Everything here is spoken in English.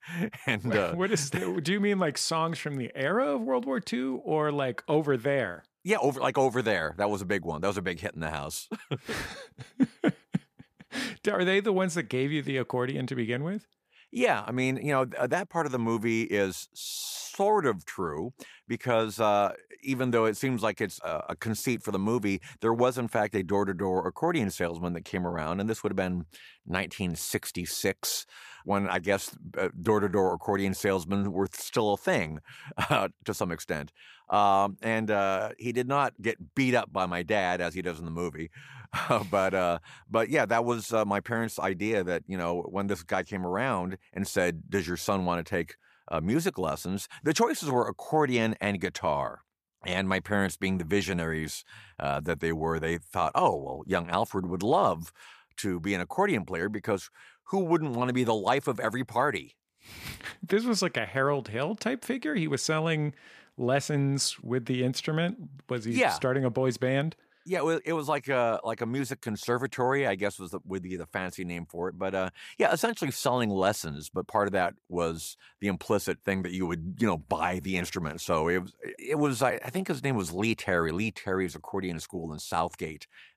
and Wait, uh what is the, do you mean like songs from the era of World War II or like over there? Yeah, over like over there. That was a big one. That was a big hit in the house. Are they the ones that gave you the accordion to begin with? Yeah. I mean, you know, th- that part of the movie is so. Sort of true, because uh, even though it seems like it's a, a conceit for the movie, there was in fact a door-to-door accordion salesman that came around, and this would have been 1966, when I guess door-to-door accordion salesmen were still a thing uh, to some extent. Um, and uh, he did not get beat up by my dad as he does in the movie, but uh, but yeah, that was uh, my parents' idea that you know when this guy came around and said, "Does your son want to take?" Uh, music lessons, the choices were accordion and guitar. And my parents, being the visionaries uh, that they were, they thought, oh, well, young Alfred would love to be an accordion player because who wouldn't want to be the life of every party? This was like a Harold Hill type figure. He was selling lessons with the instrument. Was he yeah. starting a boys' band? Yeah, it was, it was like a like a music conservatory, I guess was the, would be the fancy name for it. But uh, yeah, essentially selling lessons. But part of that was the implicit thing that you would you know buy the instrument. So it was. It was. I think his name was Lee Terry. Lee Terry's accordion school in Southgate,